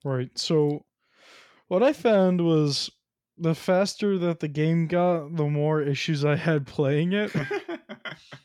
Right, so what I found was the faster that the game got, the more issues I had playing it.